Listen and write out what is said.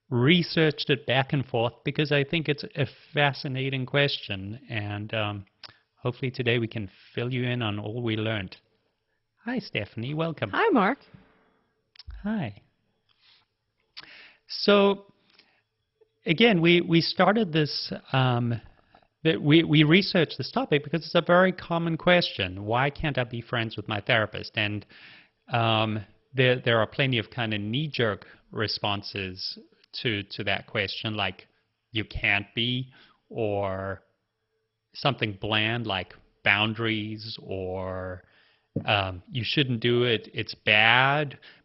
researched it back and forth because i think it's a fascinating question and um, hopefully today we can fill you in on all we learned hi stephanie welcome hi mark hi so again we we started this um that we we researched this topic because it's a very common question. Why can't I be friends with my therapist? And um, there there are plenty of kind of knee jerk responses to, to that question, like you can't be, or something bland like boundaries, or um, you shouldn't do it. It's bad.